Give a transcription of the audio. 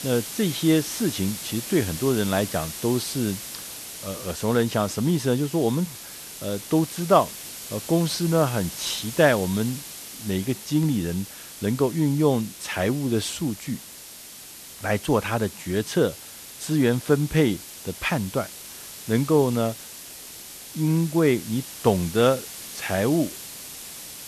那这些事情其实对很多人来讲都是呃耳熟能详，什么意思呢？就是说我们呃都知道，呃公司呢很期待我们每一个经理人能够运用财务的数据来做他的决策、资源分配的判断，能够呢因为你懂得财务